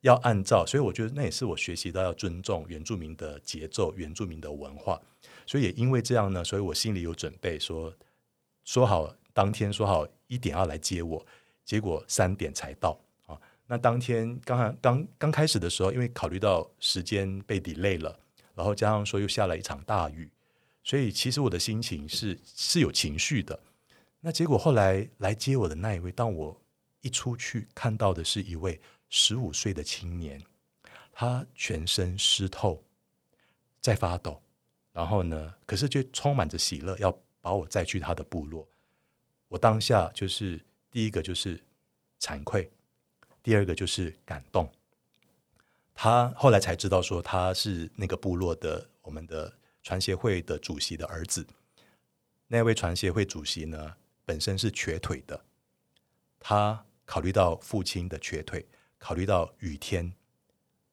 要按照，所以我觉得那也是我学习到要尊重原住民的节奏、原住民的文化。所以也因为这样呢，所以我心里有准备说，说说好当天说好一点要来接我，结果三点才到啊。那当天刚刚刚刚开始的时候，因为考虑到时间被 delay 了，然后加上说又下了一场大雨，所以其实我的心情是是有情绪的。那结果后来来接我的那一位，当我一出去看到的是一位。十五岁的青年，他全身湿透，在发抖，然后呢，可是就充满着喜乐，要把我载去他的部落。我当下就是第一个就是惭愧，第二个就是感动。他后来才知道说他是那个部落的我们的传协会的主席的儿子。那位传协会主席呢，本身是瘸腿的，他考虑到父亲的瘸腿。考虑到雨天